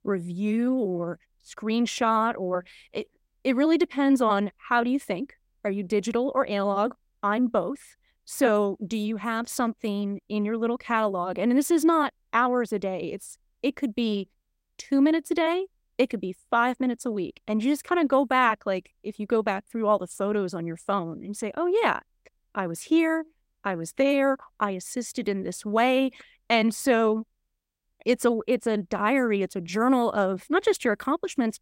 review or screenshot, or it—it it really depends on how do you think. Are you digital or analog? I'm both. So, do you have something in your little catalog? And this is not hours a day. It's it could be two minutes a day. It could be five minutes a week, and you just kind of go back. Like if you go back through all the photos on your phone and you say, "Oh yeah, I was here, I was there, I assisted in this way," and so it's a it's a diary, it's a journal of not just your accomplishments,